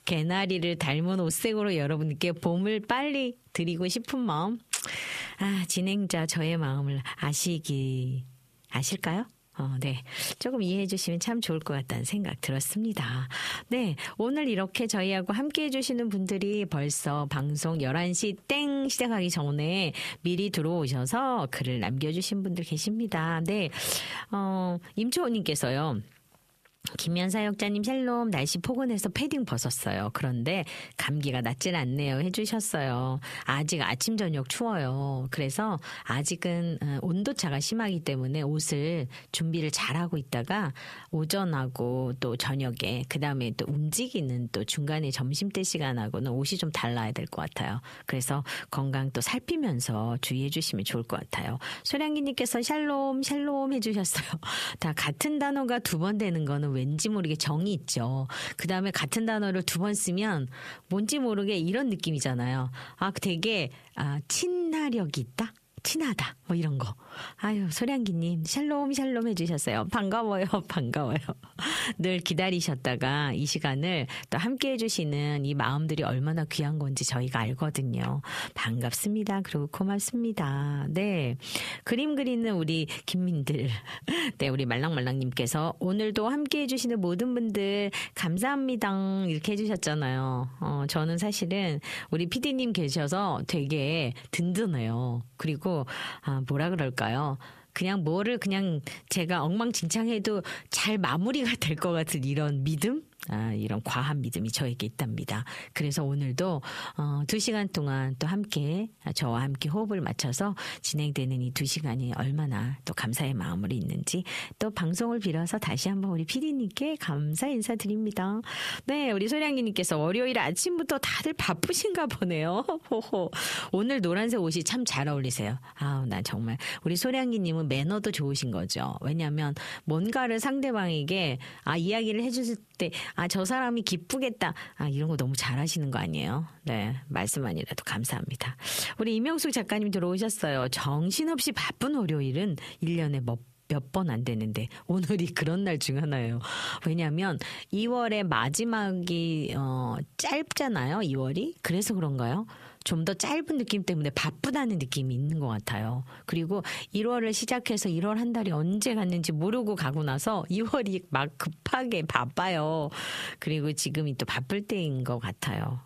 개나리를 닮은 옷색으로 여러분께 봄을 빨리 드리고 싶은 마음. 아, 진행자, 저의 마음을 아시기, 아실까요? 어, 네. 조금 이해해 주시면 참 좋을 것 같다는 생각 들었습니다. 네. 오늘 이렇게 저희하고 함께 해 주시는 분들이 벌써 방송 11시 땡! 시작하기 전에 미리 들어오셔서 글을 남겨 주신 분들 계십니다. 네. 어, 임초님께서요. 원 김현사 역자님, 셀롬 날씨 포근해서 패딩 벗었어요. 그런데 감기가 낫진 않네요. 해주셨어요. 아직 아침, 저녁 추워요. 그래서 아직은 온도차가 심하기 때문에 옷을 준비를 잘 하고 있다가 오전하고 또 저녁에, 그 다음에 또 움직이는 또 중간에 점심 때 시간하고는 옷이 좀 달라야 될것 같아요. 그래서 건강 또 살피면서 주의해 주시면 좋을 것 같아요. 소량기 님께서 샬롬, 샬롬 해주셨어요. 다 같은 단어가 두번 되는 거는 왠지 모르게 정이 있죠. 그 다음에 같은 단어를 두번 쓰면 뭔지 모르게 이런 느낌이잖아요. 아, 되게 아, 친화력이 있다? 친하다? 뭐 이런 거. 아유, 소량기님, 샬롬샬롬 해주셨어요. 반가워요, 반가워요. 늘 기다리셨다가 이 시간을 또 함께 해 주시는 이 마음들이 얼마나 귀한 건지 저희가 알거든요. 반갑습니다. 그리고 고맙습니다. 네. 그림 그리는 우리 김민들. 네, 우리 말랑말랑 님께서 오늘도 함께 해 주시는 모든 분들 감사합니다. 이렇게 해 주셨잖아요. 어, 저는 사실은 우리 PD 님 계셔서 되게 든든해요. 그리고 아, 뭐라 그럴까요? 그냥 뭐를 그냥 제가 엉망진창해도 잘 마무리가 될것 같은 이런 믿음, 아, 이런 과한 믿음이 저에게 있답니다. 그래서 오늘도 어, 두 시간 동안 또 함께 저와 함께 호흡을 맞춰서 진행되는 이두 시간이 얼마나 또 감사의 마음으로 있는지, 또 방송을 빌어서 다시 한번 우리 피디님께 감사 인사드립니다. 네, 우리 소량기님께서 월요일 아침부터 다들 바쁘신가 보네요. 오늘 노란색 옷이 참잘 어울리세요. 아우, 나 정말. 우리 소량기님은 매너도 좋으신 거죠. 왜냐면 하 뭔가를 상대방에게 아 이야기를 해주실 때, 아, 저 사람이 기쁘겠다. 아, 이런 거 너무 잘 하시는 거 아니에요? 네. 말씀 하니라도 감사합니다. 우리 이명숙 작가님 들어오셨어요. 정신없이 바쁜 월요일은 1년에 뭐 몇번안 되는데 오늘이 그런 날중 하나예요. 왜냐하면 2월의 마지막이 어 짧잖아요. 2월이. 그래서 그런가요? 좀더 짧은 느낌 때문에 바쁘다는 느낌이 있는 것 같아요. 그리고 1월을 시작해서 1월 한 달이 언제 갔는지 모르고 가고 나서 2월이 막 급하게 바빠요. 그리고 지금이 또 바쁠 때인 것 같아요.